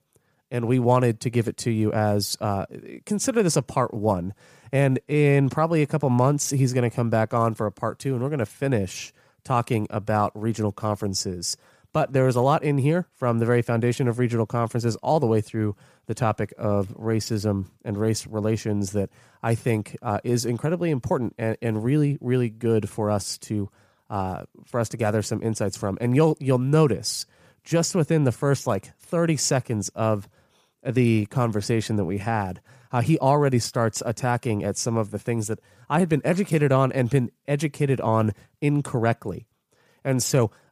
and we wanted to give it to you as uh, consider this a part one and in probably a couple months he's going to come back on for a part two and we're going to finish talking about regional conferences but there's a lot in here from the very foundation of regional conferences all the way through the topic of racism and race relations that i think uh, is incredibly important and, and really really good for us to uh, for us to gather some insights from and you'll you'll notice just within the first like 30 seconds of the conversation that we had uh, he already starts attacking at some of the things that I had been educated on and been educated on incorrectly and so